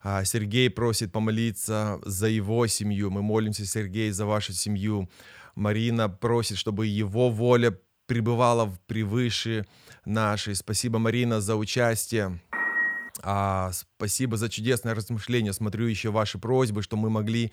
Сергей просит помолиться за его семью. Мы молимся, Сергей, за вашу семью. Марина просит, чтобы его воля пребывала в превыше нашей. Спасибо, Марина, за участие. спасибо за чудесное размышление. Смотрю еще ваши просьбы, что мы могли